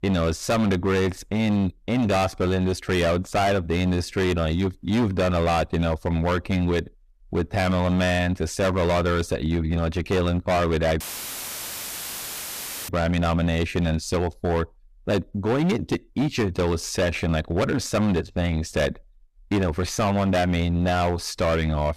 you know, some of the greats in in gospel industry outside of the industry. You know, you've you've done a lot. You know, from working with with Tamela Mann to several others that you have you know Jaqueline Carr with that Grammy nomination and so forth. Like going into each of those sessions, like what are some of the things that. You know, for someone that may now starting off